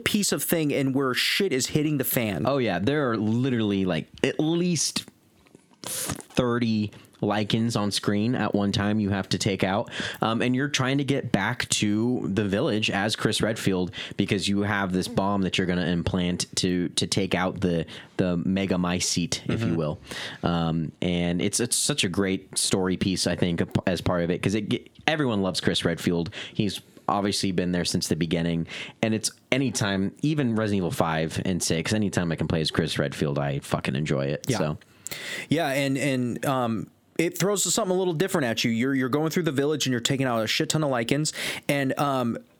piece of thing and where shit is hitting the fan. Oh, yeah. There are literally like at least. 30 lichens on screen at one time you have to take out um, and you're trying to get back to the village as Chris Redfield because you have this bomb that you're going to implant to to take out the, the mega my seat if mm-hmm. you will um, and it's, it's such a great story piece I think as part of it because it, everyone loves Chris Redfield he's obviously been there since the beginning and it's anytime even Resident Evil 5 and 6 anytime I can play as Chris Redfield I fucking enjoy it yeah. so yeah, and and um, it throws something a little different at you. You're, you're going through the village and you're taking out a shit ton of lichens. And um,